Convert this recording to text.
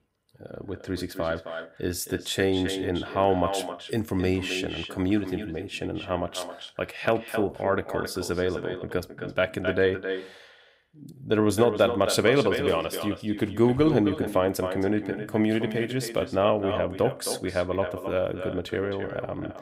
with three six five is the change in how much information and community information, and how much like helpful articles is available. Because back in the day there was not that much available to be honest you you could google and you could find some community community pages but now we have docs we have a lot of the good material um,